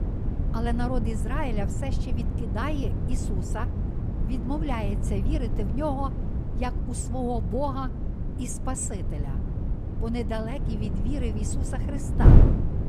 але народ Ізраїля все ще відкидає Ісуса, відмовляється вірити в нього, як у свого Бога. І Спасителя, вони далекі від віри в Ісуса Христа,